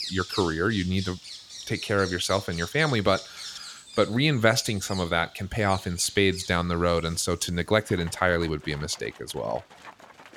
your career you need to take care of yourself and your family but but reinvesting some of that can pay off in spades down the road and so to neglect it entirely would be a mistake as well